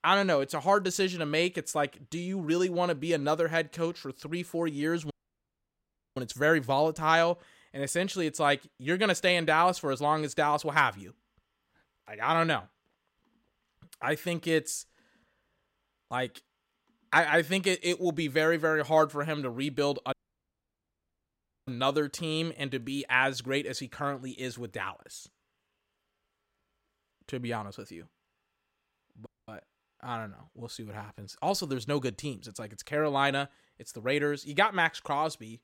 I don't know. It's a hard decision to make. It's like, do you really want to be another head coach for three, four years when it's very volatile? And essentially, it's like, you're going to stay in Dallas for as long as Dallas will have you. Like, I don't know. I think it's like, I, I think it, it will be very, very hard for him to rebuild another team and to be as great as he currently is with Dallas. To be honest with you. But i don't know we'll see what happens also there's no good teams it's like it's carolina it's the raiders you got max crosby